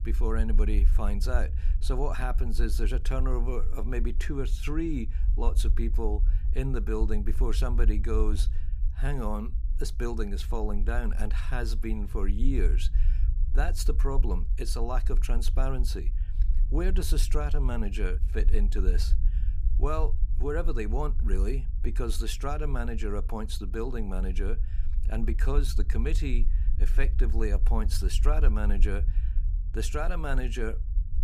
before anybody finds out. So what happens is there's a turnover of maybe two or three lots of people in the building before somebody goes, hang on, this building is falling down and has been for years. That's the problem. It's a lack of transparency. Where does the strata manager fit into this? Well, wherever they want, really, because the strata manager appoints the building manager. And because the committee effectively appoints the strata manager, the strata manager,